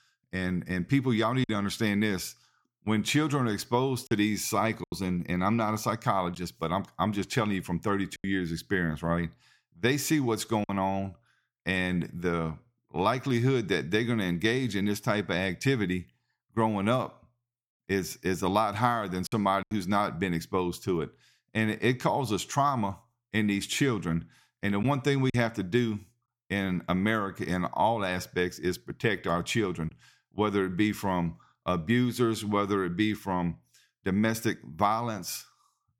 and and people y'all need to understand this when children are exposed to these cycles and and i'm not a psychologist but i'm i'm just telling you from 32 years experience right they see what's going on and the likelihood that they're gonna engage in this type of activity growing up is, is a lot higher than somebody who's not been exposed to it. And it causes trauma in these children. And the one thing we have to do in America in all aspects is protect our children, whether it be from abusers, whether it be from domestic violence